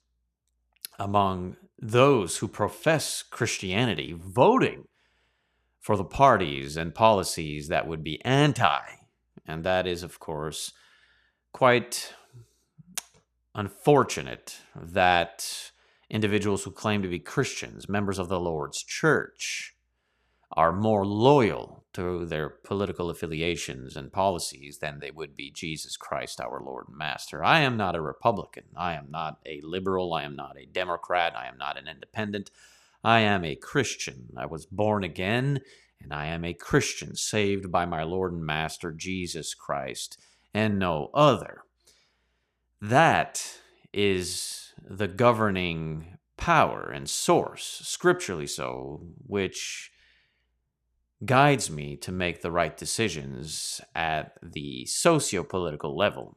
Among those who profess Christianity, voting for the parties and policies that would be anti. And that is, of course, quite unfortunate that individuals who claim to be Christians, members of the Lord's church, are more loyal to their political affiliations and policies than they would be Jesus Christ our Lord and Master. I am not a republican, I am not a liberal, I am not a democrat, I am not an independent. I am a Christian. I was born again and I am a Christian saved by my Lord and Master Jesus Christ and no other. That is the governing power and source scripturally so which Guides me to make the right decisions at the socio political level.